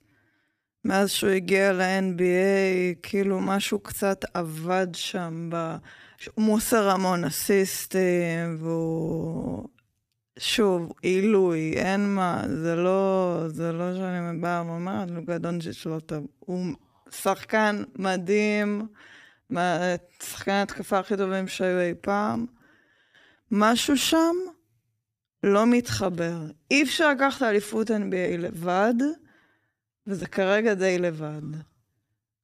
מאז שהוא הגיע ל-NBA, כאילו משהו קצת עבד שם, ב... הוא מוסר המון הסיסטים, והוא שוב עילוי, אין מה, זה לא, זה לא שאני מבאה ואומרת, הוא לא גדול שיש לו אותו, הוא שחקן מדהים, שחקן התקפה הכי טובים שהיו אי פעם, משהו שם לא מתחבר, אי אפשר לקחת אליפות NBA לבד, וזה כרגע די לבד.